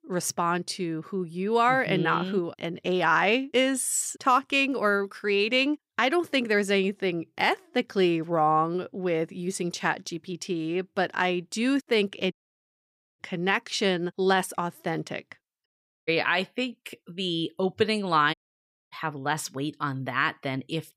respond to who you are Me. and not who an ai is talking or creating i don't think there's anything ethically wrong with using chat gpt but i do think it connection less authentic agree i think the opening line have less weight on that than if